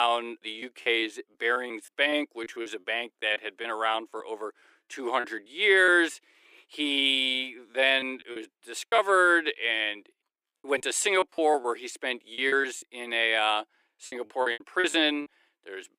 the UK's Barings Bank, which was a bank that had been around for over 200 years. He then it was discovered, and he went to Singapore, where he spent years in a. Uh, Singaporean prison. There's